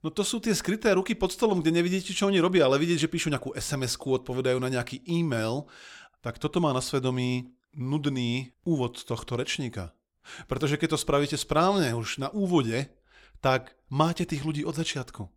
No to sú tie skryté ruky pod stolom, kde nevidíte, čo oni robia, ale vidíte, že píšu nejakú SMS-ku, odpovedajú na nejaký e-mail, tak toto má na svedomí nudný úvod tohto rečníka. Pretože keď to spravíte správne už na úvode, tak máte tých ľudí od začiatku.